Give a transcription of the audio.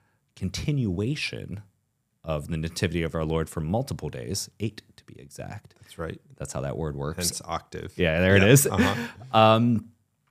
continuation of the Nativity of our Lord for multiple days, eight to be exact. That's right. That's how that word works. It's octave. Yeah, there yep. it is. Uh-huh. Um,